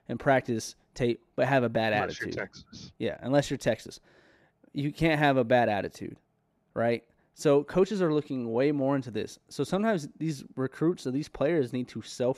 and practice tape, but have a bad unless attitude. You're Texas. Yeah, unless you're Texas you can't have a bad attitude right so coaches are looking way more into this so sometimes these recruits or these players need to